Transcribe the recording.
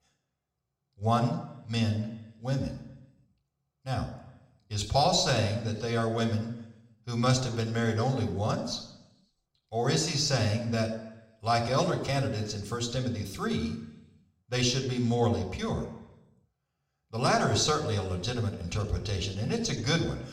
one men women now is paul saying that they are women who must have been married only once or is he saying that like elder candidates in first timothy three they should be morally pure the latter is certainly a legitimate interpretation and it's a good one